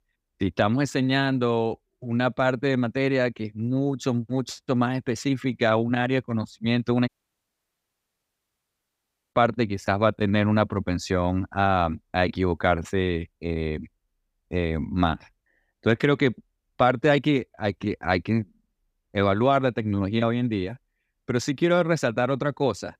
Si estamos enseñando una parte de materia que es mucho, mucho más específica, un área de conocimiento, un parte quizás va a tener una propensión a, a equivocarse eh, eh, más. Entonces, creo que parte hay que, hay, que, hay que evaluar la tecnología hoy en día, pero sí quiero resaltar otra cosa.